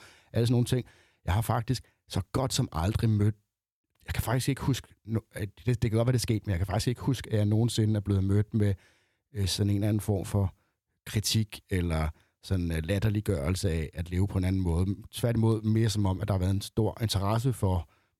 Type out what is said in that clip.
alle sådan nogle ting. Jeg har faktisk så godt som aldrig mødt... Jeg kan faktisk ikke huske... Det kan godt være, det er sket, men jeg kan faktisk ikke huske, at jeg nogensinde er blevet mødt med sådan en eller anden form for kritik eller sådan latterliggørelse af at leve på en anden måde. Tværtimod mere som om, at der har været en stor interesse for...